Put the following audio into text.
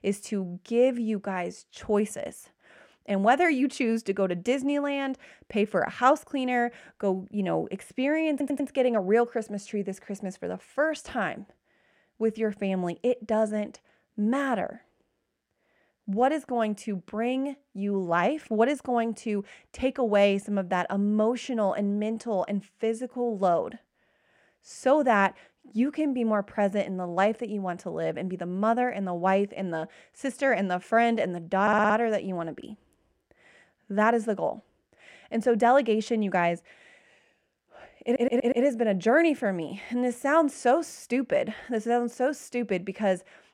is to give you guys choices and whether you choose to go to disneyland pay for a house cleaner go you know experience getting a real christmas tree this christmas for the first time with your family it doesn't matter what is going to bring you life what is going to take away some of that emotional and mental and physical load so that you can be more present in the life that you want to live and be the mother and the wife and the sister and the friend and the daughter that you want to be that is the goal and so delegation you guys it has been a journey for me. And this sounds so stupid. This sounds so stupid because